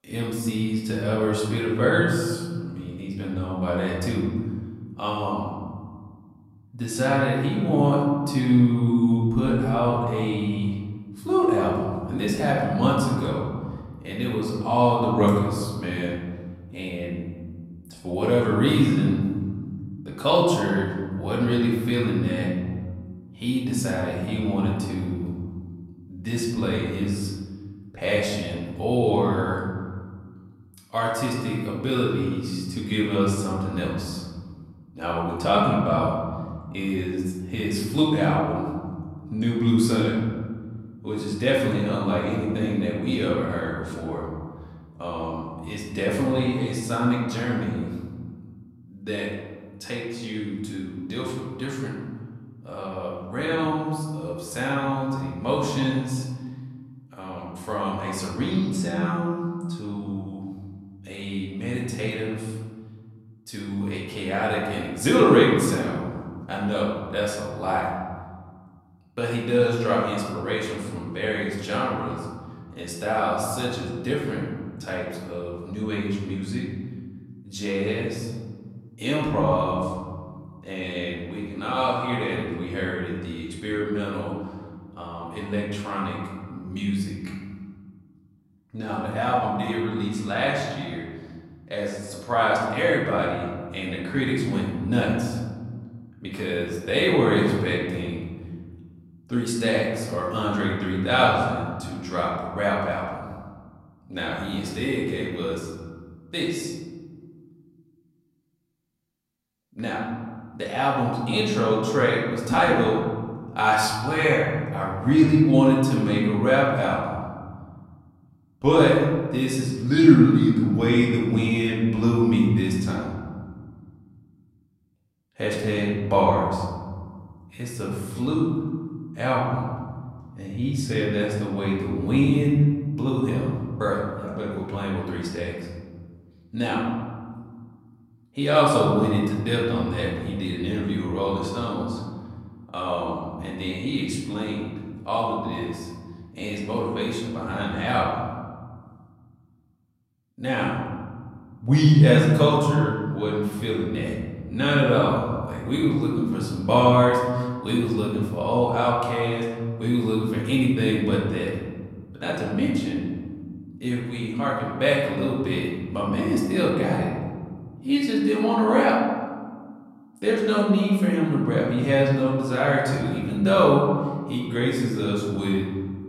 MCs to ever spit a verse. I mean, he's been known by that too. Um, decided he want to put out a flute album, and this happened months ago, and it was all the ruckus, man, and. For whatever reason, the culture wasn't really feeling that he decided he wanted to display his passion or artistic abilities to give us something else. Now, what we're talking about is his flute album, New Blue Sun, which is definitely unlike anything that we ever heard before. Um, it's definitely a sonic journey that takes you to diff- different uh, realms of sounds and emotions, um, from a serene sound to a meditative to a chaotic and exhilarating sound. I know that's a lot. But he does draw inspiration from various genres and styles, such as different. Types of new age music, jazz, improv, and we can all hear that if we heard it the experimental um, electronic music. Now, the album did release last year as a surprise to everybody, and the critics went nuts because they were expecting Three Stacks or Andre 3000 to drop a rap album now he instead gave us this now the album's intro track was titled i swear i really wanted to make a rap album but this is literally the way the wind blew me this time hashtag bars it's a flute album and he said that's the way the wind Blew him, bruh. Y'all better quit playing with three stacks. Now, he also went into depth on that. He did an interview with Rolling Stones, um, and then he explained all of this and his motivation behind the album. Now, we as a culture wasn't feeling that, not at all. Like, we was looking for some bars, we was looking for old outcasts, we was looking for anything but that. But not to mention, if we harken back a little bit, my man still got it. He just didn't want to rap. There's no need for him to rap. He has no desire to, even though he graces us with